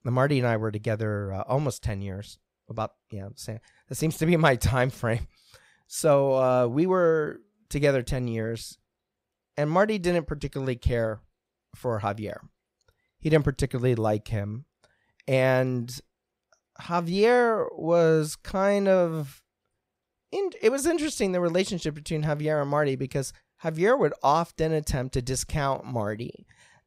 And Marty and I were together uh, almost 10 years. About yeah, same. That seems to be my time frame. So uh, we were together 10 years. And Marty didn't particularly care for Javier. He didn't particularly like him. And Javier was kind of. In- it was interesting the relationship between Javier and Marty because Javier would often attempt to discount Marty.